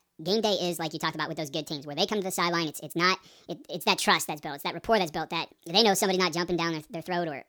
game day is like you talked about with those good teams where they come to the sideline, it's it's not it it's that trust that's built, it's that rapport that's built that they know somebody's not jumping down their their throat or,